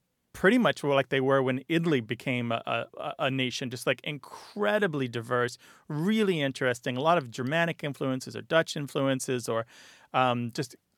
pretty much like they were when Italy became a, a, a nation. Just like incredibly diverse, really interesting. A lot of Germanic influences or Dutch influences or um, just.